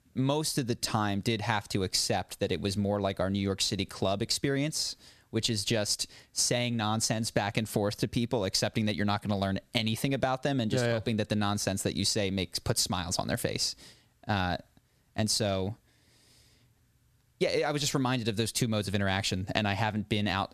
most of the time did have to accept that it was more like our New York City club experience, which is just, Saying nonsense back and forth to people, accepting that you're not going to learn anything about them, and just yeah, yeah. hoping that the nonsense that you say makes put smiles on their face. Uh, and so, yeah, I was just reminded of those two modes of interaction, and I haven't been out